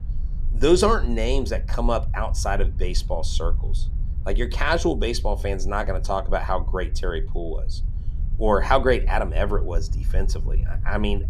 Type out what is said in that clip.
those aren't names that come up outside of baseball circles. Like your casual baseball fans not gonna talk about how great Terry Poole was or how great Adam Everett was defensively. I mean